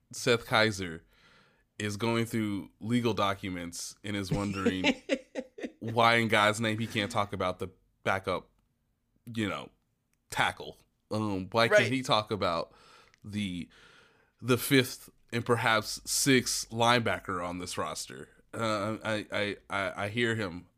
Seth Kaiser is going through legal documents and is wondering why, in God's name, he can't talk about the backup, you know, tackle. Um, why right. can not he talk about the the fifth and perhaps sixth linebacker on this roster? Uh, I, I, I, I, hear him.